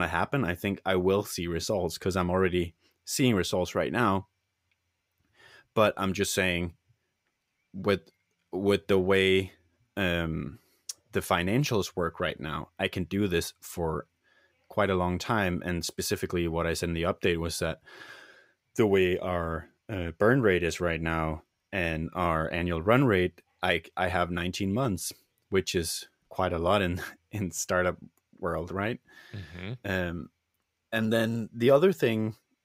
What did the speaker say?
to happen i think i will see results because i'm already seeing results right now but i'm just saying with with the way um, the financials work right now i can do this for quite a long time and specifically what i said in the update was that the way our uh, burn rate is right now and our annual run rate i i have 19 months which is quite a lot in in startup world right mm-hmm. um and then the other thing